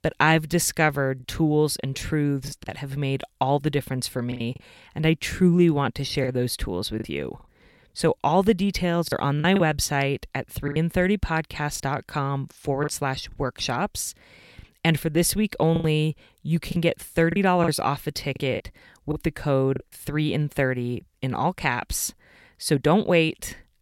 but I've discovered tools and truths that have made all the difference for me and I truly want to share those tools with you. So all the details are on my website at 3 and30podcast.com forward/ workshops. And for this week only, you can get $30 off a ticket with the code 3 and 30 in all caps. So don't wait.